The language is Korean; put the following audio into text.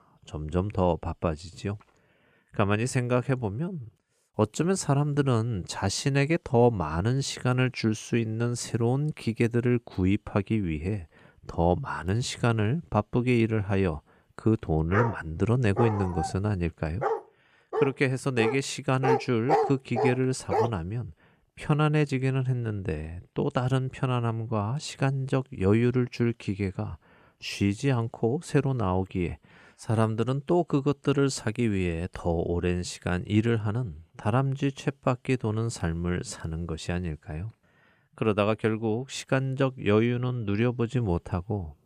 점점 더 바빠지죠. 가만히 생각해보면 어쩌면 사람들은 자신에게 더 많은 시간을 줄수 있는 새로운 기계들을 구입하기 위해 더 많은 시간을 바쁘게 일을 하여 그 돈을 만들어내고 있는 것은 아닐까요? 그렇게 해서 내게 시간을 줄그 기계를 사고 나면 편안해지기는 했는데 또 다른 편안함과 시간적 여유를 줄 기계가 쉬지 않고 새로 나오기에 사람들은 또 그것들을 사기 위해 더 오랜 시간 일을 하는 다람쥐 챗바퀴 도는 삶을 사는 것이 아닐까요? 그러다가 결국 시간적 여유는 누려보지 못하고